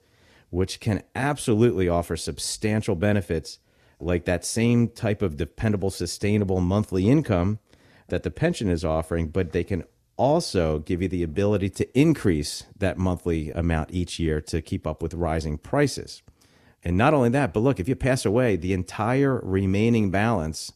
which can absolutely offer substantial benefits like that same type of dependable sustainable monthly income that the pension is offering but they can also give you the ability to increase that monthly amount each year to keep up with rising prices and not only that but look if you pass away the entire remaining balance